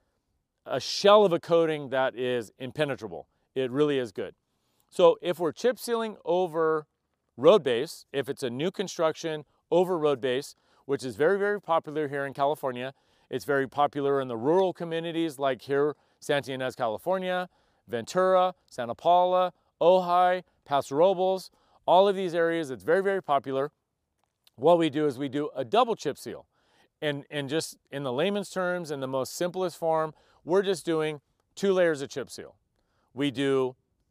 a shell of a coating that is impenetrable. It really is good. So if we're chip sealing over road base, if it's a new construction over road base, which is very, very popular here in California. It's very popular in the rural communities like here, Santa Ynez, California, Ventura, Santa Paula, Ojai, Paso Robles, all of these areas, it's very, very popular. What we do is we do a double chip seal. And, and just in the layman's terms, in the most simplest form, we're just doing two layers of chip seal. We do